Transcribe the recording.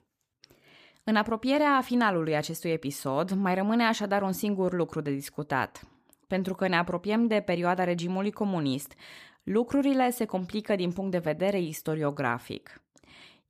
În apropierea finalului acestui episod, mai rămâne așadar un singur lucru de discutat. Pentru că ne apropiem de perioada regimului comunist, lucrurile se complică din punct de vedere istoriografic.